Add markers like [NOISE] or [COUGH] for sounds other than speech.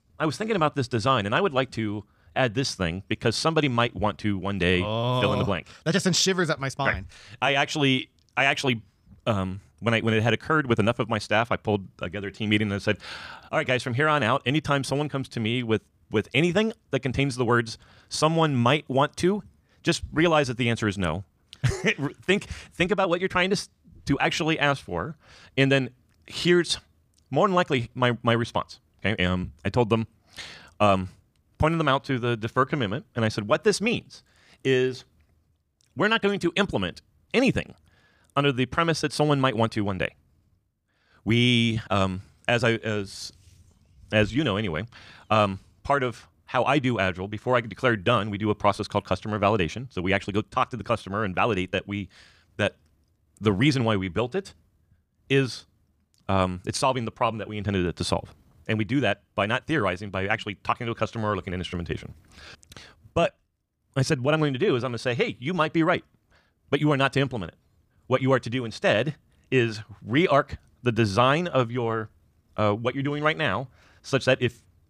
I was thinking about this design, and I would like to add this thing because somebody might want to one day oh, fill in the blank." That just sends shivers up my spine. Right. I actually, I actually, um, when I when it had occurred with enough of my staff, I pulled together a team meeting and I said. All right, guys. From here on out, anytime someone comes to me with with anything that contains the words "someone might want to," just realize that the answer is no. [LAUGHS] think, think about what you're trying to to actually ask for, and then here's more than likely my my response. Okay, um, I told them. Um, Pointing them out to the defer commitment, and I said, "What this means is, we're not going to implement anything under the premise that someone might want to one day. We, um, as I as as you know, anyway, um, part of." How I do agile? Before I declare done, we do a process called customer validation. So we actually go talk to the customer and validate that we that the reason why we built it is um, it's solving the problem that we intended it to solve. And we do that by not theorizing, by actually talking to a customer or looking at instrumentation. But I said, what I'm going to do is I'm going to say, hey, you might be right. But you are not to implement it. What you are to do instead is re arc the design of your uh, what you're doing right now, such that if